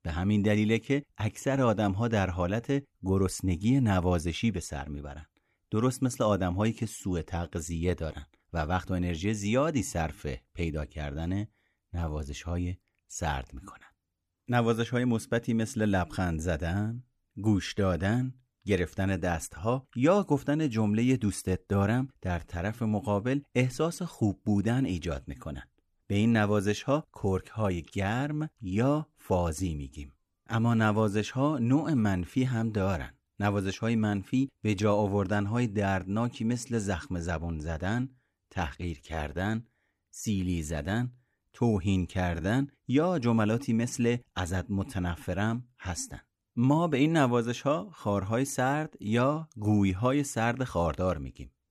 به همین دلیله که اکثر آدم ها در حالت گرسنگی نوازشی به سر میبرند درست مثل آدمهایی هایی که سوء تغذیه دارن و وقت و انرژی زیادی صرف پیدا کردن نوازش های سرد میکنند نوازش های مثبتی مثل لبخند زدن گوش دادن گرفتن دست ها یا گفتن جمله دوستت دارم در طرف مقابل احساس خوب بودن ایجاد می کنند. به این نوازش ها کرک های گرم یا فازی می اما نوازش ها نوع منفی هم دارند. نوازش های منفی به جا آوردن های دردناکی مثل زخم زبون زدن، تحقیر کردن، سیلی زدن، توهین کردن یا جملاتی مثل ازت متنفرم هستند. ما به این نوازش ها خارهای سرد یا گوی های سرد خاردار میگیم.